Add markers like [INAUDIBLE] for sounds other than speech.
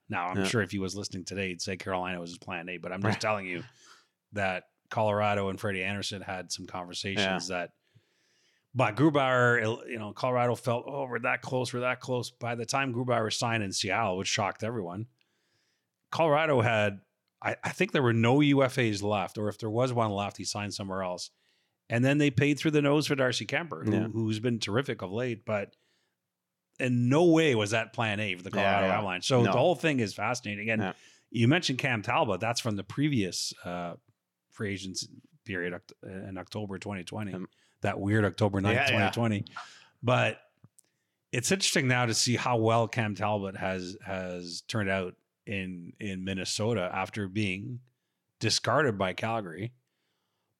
Now I'm yep. sure if he was listening today, he'd say Carolina was his plan A, but I'm just [LAUGHS] telling you that. Colorado and Freddie Anderson had some conversations yeah. that, by Grubauer, you know, Colorado felt, oh, we're that close, we're that close. By the time Grubauer signed in Seattle, which shocked everyone, Colorado had, I, I think there were no UFAs left, or if there was one left, he signed somewhere else. And then they paid through the nose for Darcy Kemper, who, yeah. who's been terrific of late, but in no way was that plan A for the Colorado yeah, yeah. Avalanche. So no. the whole thing is fascinating. And yeah. you mentioned Cam Talbot, that's from the previous, uh, Asian period in October 2020, um, that weird October 9th yeah, 2020. Yeah. But it's interesting now to see how well Cam Talbot has has turned out in in Minnesota after being discarded by Calgary.